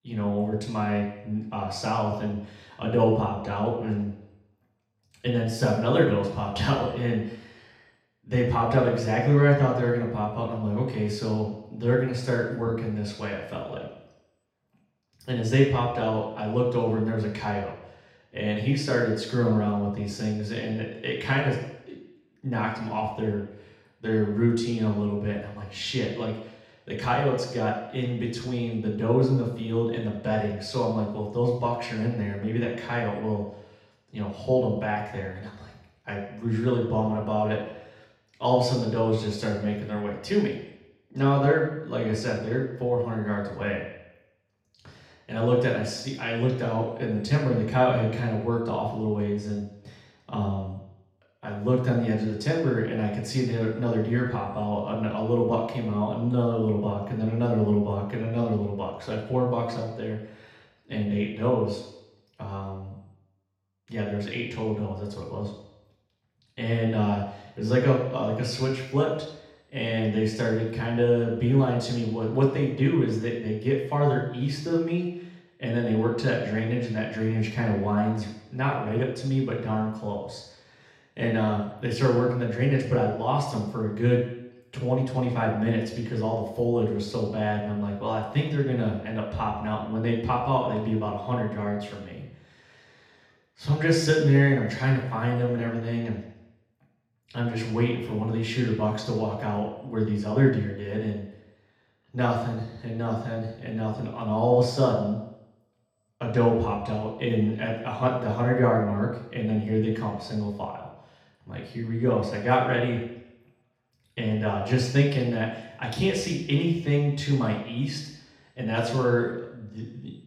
you know, over to my uh, south, and a doe popped out, and and then seven other does popped out, and they popped out exactly where I thought they were gonna pop out. And I'm like, okay, so they're gonna start working this way. I felt like. And as they popped out, I looked over and there was a coyote, and he started screwing around with these things, and it, it kind of knocked them off their their routine a little bit. And I'm like, shit! Like, the coyotes got in between the does in the field and the bedding. So I'm like, well, if those bucks are in there, maybe that coyote will, you know, hold them back there. And I'm like, I was really bumming about it. All of a sudden, the does just started making their way to me. Now they're like I said, they're 400 yards away. And I looked at, and I see, I looked out in the timber, and the coyote had kind of worked off a little ways. And um, I looked on the edge of the timber, and I could see another deer pop out, a little buck came out, another little buck, and then another little buck, and another little buck. So I had four bucks out there, and eight does. Um, yeah, there was eight total does. That's what it was. And uh, it was like a uh, like a switch flipped and they started kind of beeline to me what, what they do is they, they get farther east of me and then they work to that drainage and that drainage kind of winds not right up to me but darn close and uh, they started working the drainage but i lost them for a good 20-25 minutes because all the foliage was so bad and i'm like well i think they're gonna end up popping out and when they'd pop out they'd be about a 100 yards from me so i'm just sitting there and i'm trying to find them and everything and I'm just waiting for one of these shooter bucks to walk out where these other deer did, and nothing, and nothing, and nothing. And all of a sudden, a doe popped out in at the hundred yard mark, and then here they come, single file. I'm like, here we go. So I got ready, and uh, just thinking that I can't see anything to my east. And that's where,